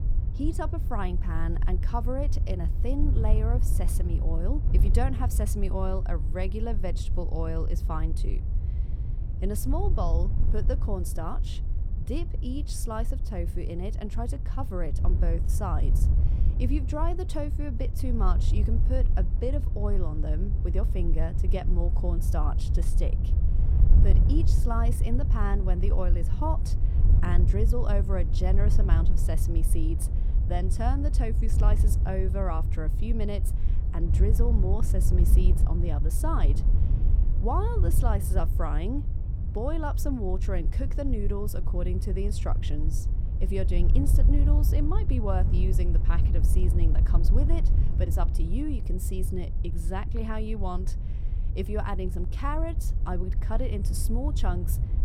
heat up a frying pan, and cover it in a thin layer of sesame oil. If you don't have sesame oil, a regular vegetable oil is fine too. In a small bowl, Put the cornstarch, dip each slice of tofu in it and try to cover it on both sides. If you've dried the tofu a bit too much, you can put a bit of oil on them with your finger to get more cornstarch to stick. Put each slice in the pan when the oil is hot and drizzle over a generous amount of sesame seeds. Then turn the tofu slices over after a few minutes and drizzle more sesame seeds on the other side. While the slices are frying, Boil up some water and cook the noodles according to the instructions. If you're doing instant noodles, it might be worth using the packet of seasoning that comes with it, but it's up to you. You can season it exactly how you want. If you're adding some carrots, I would cut it into small chunks